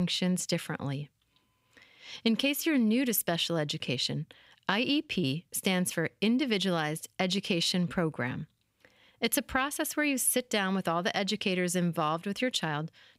differently. In case you're new to special education, IEP stands for Individualized Education Program. It's a process where you sit down with all the educators involved with your child